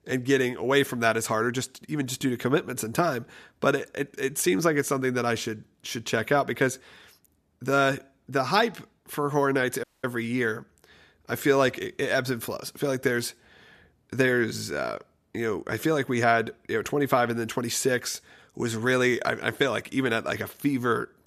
and getting away from that is harder. Just even just due to commitments and time, but it, it, it seems like it's something that I should should check out because the the hype for horror nights every year, I feel like it, it ebbs and flows. I feel like there's there's uh, you know I feel like we had you know twenty five and then twenty six was really I, I feel like even at like a fever